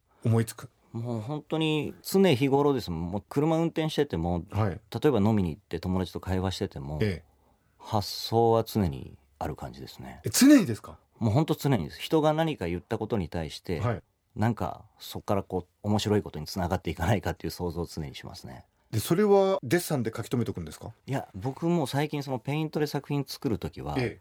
当に常日頃ですもう車運転してても、はい、例えば飲みに行って友達と会話してても。ええ発想は常にある感じですねえ常にですかもう本当常にです人が何か言ったことに対して、はい、なんかそこからこう面白いことにつながっていかないかっていう想像を常にしますねでそれはデッサンで書き留めておくんですかいや僕もう最近そのペイントで作品作るときは